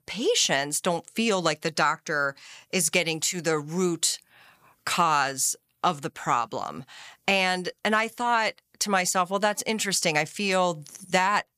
patients don't feel like the doctor is getting to the root cause of the problem. And and I thought to myself, well that's interesting. I feel that